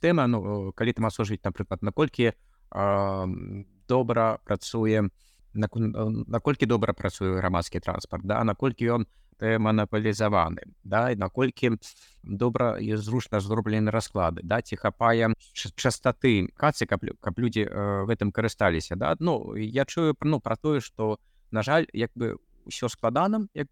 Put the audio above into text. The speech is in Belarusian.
Ну калі там асуить на прыклад наколькі э, добра працуе наколькі добра працуе грамадскі транспарт Да наколькі ён манаполізаваны Да і наколькі добра і зрушна зроблены расклады Да ці хапае частоты каці каб людзі э, в гэтым карысталіся Да Ну я чую ну про тое што, На жаль як бы ўсё складаным як